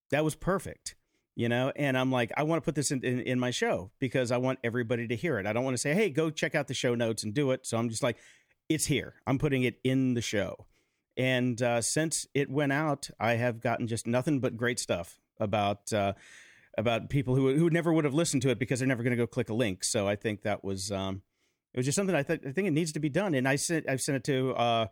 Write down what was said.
That was perfect, you know? And I'm like, I want to put this in, in, in my show because I want everybody to hear it. I don't want to say, hey, go check out the show notes and do it. So I'm just like, it's here. I'm putting it in the show. And uh, since it went out, I have gotten just nothing but great stuff about uh, about people who who never would have listened to it because they're never going to go click a link. So I think that was um, it was just something I th- I think it needs to be done. And I sent I've sent it to uh,